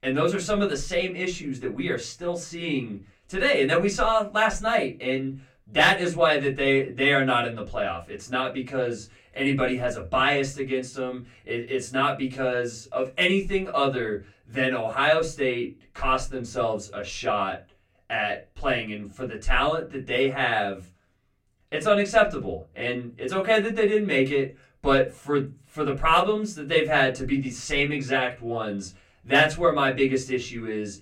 and those are some of the same issues that we are still seeing today, and that we saw last night, and that is why that they they are not in the playoff. It's not because anybody has a bias against them. It, it's not because of anything other than Ohio State cost themselves a shot at playing, and for the talent that they have. It's unacceptable. And it's okay that they didn't make it, but for for the problems that they've had to be the same exact ones, that's where my biggest issue is